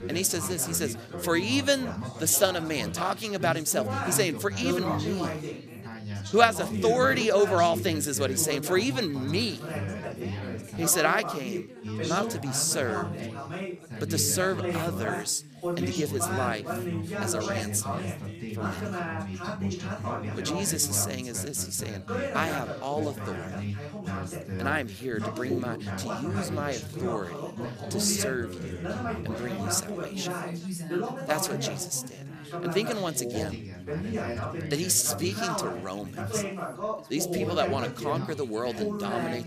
And he says this he says, For even the Son of Man, talking about himself, he's saying, For even me, who has authority over all things, is what he's saying. For even me, he said, I came not to be served, but to serve others and to give his life as a ransom for many. What Jesus is saying is this he's saying, I have all authority. And I am here to, bring my, to use my authority to serve you and bring you salvation. That's what Jesus did. And thinking once again that he's speaking to Romans, these people that want to conquer the world and